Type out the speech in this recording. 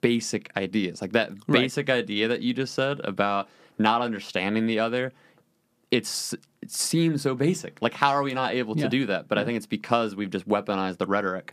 basic ideas. Like that basic right. idea that you just said about not understanding the other, it's, it seems so basic. Like how are we not able yeah. to do that? But yeah. I think it's because we've just weaponized the rhetoric